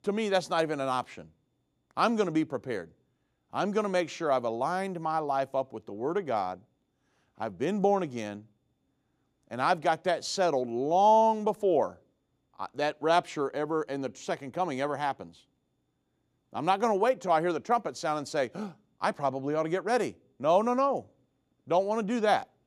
to me, that's not even an option. I'm going to be prepared. I'm going to make sure I've aligned my life up with the Word of God. I've been born again. And I've got that settled long before that rapture ever and the second coming ever happens. I'm not going to wait till I hear the trumpet sound and say, oh, I probably ought to get ready. No, no, no. Don't want to do that.